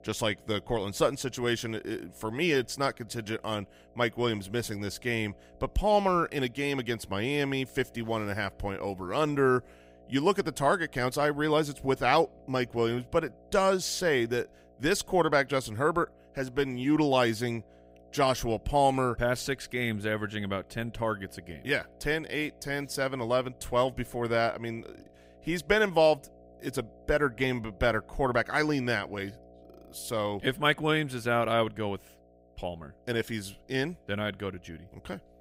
Just like the Cortland Sutton situation, it, for me, it's not contingent on Mike Williams missing this game. But Palmer in a game against Miami, 51.5 point over under. You look at the target counts, I realize it's without Mike Williams, but it does say that this quarterback, Justin Herbert, has been utilizing Joshua Palmer. Past six games, averaging about 10 targets a game. Yeah, 10, 8, 10, 7, 11, 12 before that. I mean, he's been involved. It's a better game, a better quarterback. I lean that way. So if Mike Williams is out, I would go with Palmer, and if he's in, then I'd go to Judy. Okay,